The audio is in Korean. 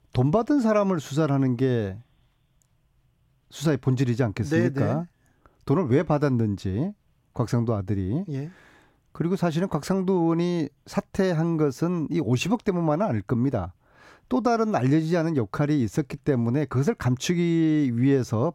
돈 받은 사람을 수사를 하는 게 수사의 본질이지 않겠습니까? 네네. 돈을 왜 받았는지, 곽상도 아들이. 예. 그리고 사실은 곽상도 의원이 사퇴한 것은 이 50억 때문만은 아닐 겁니다. 또 다른 알려지지 않은 역할이 있었기 때문에 그것을 감추기 위해서